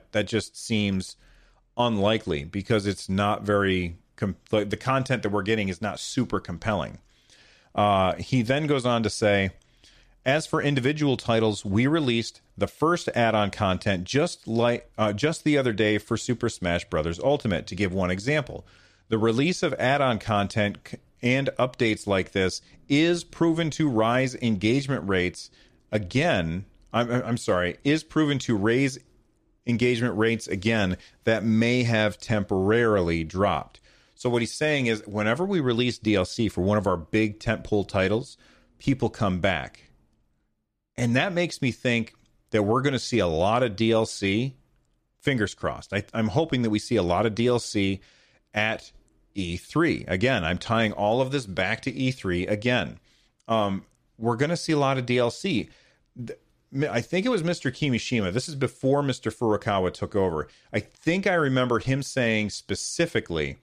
that just seems unlikely because it's not very com- like the content that we're getting is not super compelling uh, he then goes on to say as for individual titles, we released the first add-on content just like uh, just the other day for Super Smash Bros. Ultimate, to give one example. The release of add-on content c- and updates like this is proven to rise engagement rates. Again, I'm, I'm sorry, is proven to raise engagement rates again that may have temporarily dropped. So what he's saying is, whenever we release DLC for one of our big tentpole titles, people come back. And that makes me think that we're going to see a lot of DLC. Fingers crossed. I, I'm hoping that we see a lot of DLC at E3. Again, I'm tying all of this back to E3 again. Um, we're going to see a lot of DLC. I think it was Mr. Kimishima. This is before Mr. Furukawa took over. I think I remember him saying specifically